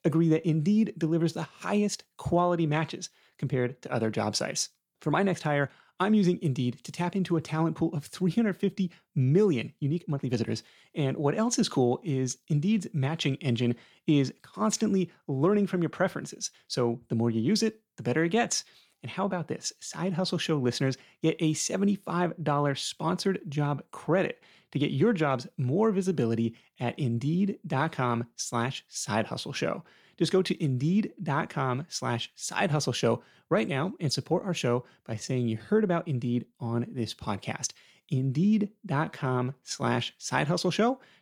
agree that Indeed delivers the highest quality matches compared to other job sites. For my next hire, i'm using indeed to tap into a talent pool of 350 million unique monthly visitors and what else is cool is indeed's matching engine is constantly learning from your preferences so the more you use it the better it gets and how about this side hustle show listeners get a $75 sponsored job credit to get your job's more visibility at indeed.com slash side hustle show just go to indeed.com slash side hustle show right now and support our show by saying you heard about Indeed on this podcast. Indeed.com slash side hustle show.